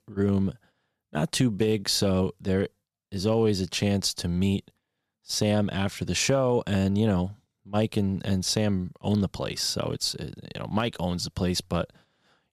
room, not too big. So there is always a chance to meet Sam after the show. And, you know, Mike and, and Sam own the place. So it's, you know, Mike owns the place, but,